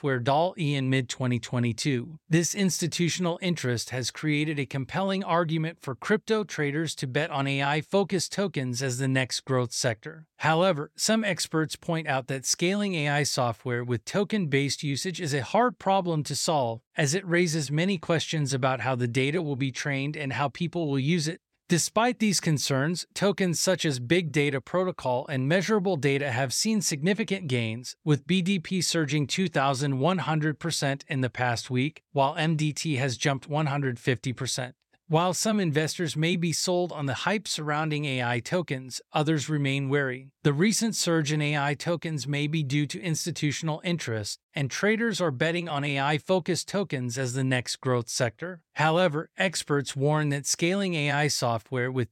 Dall-E in mid-2022. This institutional interest has created a compelling argument for crypto traders to bet on AI-focused tokens as the next growth sector. However, some experts point out that scaling AI software. With token based usage is a hard problem to solve, as it raises many questions about how the data will be trained and how people will use it. Despite these concerns, tokens such as Big Data Protocol and Measurable Data have seen significant gains, with BDP surging 2,100% in the past week, while MDT has jumped 150%. While some investors may be sold on the hype surrounding AI tokens, others remain wary. The recent surge in AI tokens may be due to institutional interest, and traders are betting on AI focused tokens as the next growth sector. However, experts warn that scaling AI software with